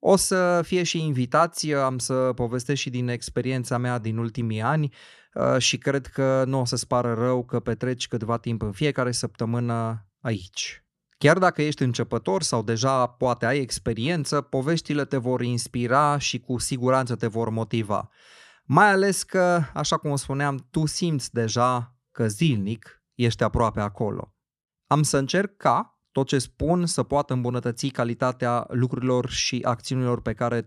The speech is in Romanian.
O să fie și invitație, am să povestesc și din experiența mea din ultimii ani și cred că nu o să spară rău că petreci câteva timp în fiecare săptămână aici. Chiar dacă ești începător sau deja poate ai experiență, poveștile te vor inspira și cu siguranță te vor motiva. Mai ales că, așa cum spuneam, tu simți deja că zilnic ești aproape acolo. Am să încerc ca, tot ce spun să poată îmbunătăți calitatea lucrurilor și acțiunilor pe care